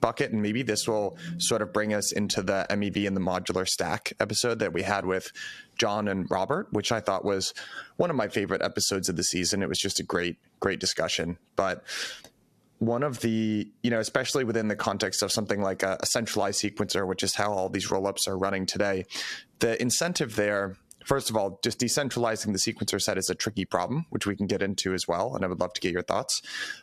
bucket. And maybe this will sort of bring us into the MEV and the modular stack episode that we had with John and Robert, which I thought was one of my favorite episodes of the season. It was just a great, great discussion. But one of the you know especially within the context of something like a centralized sequencer which is how all these roll-ups are running today the incentive there first of all just decentralizing the sequencer set is a tricky problem which we can get into as well and i would love to get your thoughts